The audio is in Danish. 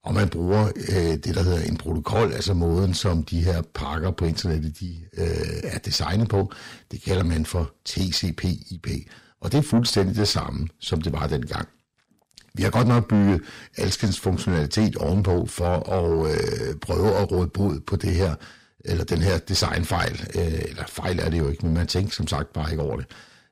Og man bruger øh, det, der hedder en protokol, altså måden, som de her pakker på Internettet de, øh, er designet på. Det kalder man for TCP-IP, og det er fuldstændig det samme, som det var dengang. Vi har godt nok bygget alskens funktionalitet ovenpå for at øh, prøve at råde brud på det her, eller den her designfejl, øh, eller fejl er det jo ikke, men man tænker som sagt bare ikke over det.